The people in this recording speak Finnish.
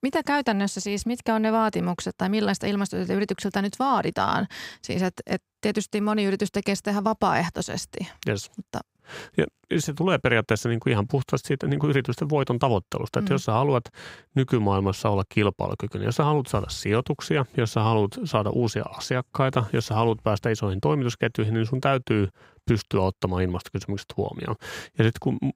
mitä käytännössä siis, mitkä on ne vaatimukset tai millaista ilmastotyötä nyt vaaditaan? Siis että et tietysti moni yritys tekee sitä ihan vapaaehtoisesti. Yes. Mutta... Ja se tulee periaatteessa niin kuin ihan puhtaasti siitä niin kuin yritysten voiton tavoittelusta. Mm-hmm. Että jos sä haluat nykymaailmassa olla kilpailukykyinen, jos sä haluat saada sijoituksia, jos sä haluat saada uusia asiakkaita, jos sä haluat päästä isoihin toimitusketjuihin, niin sun täytyy pystyä ottamaan ilmastokysymykset huomioon. Ja sitten kun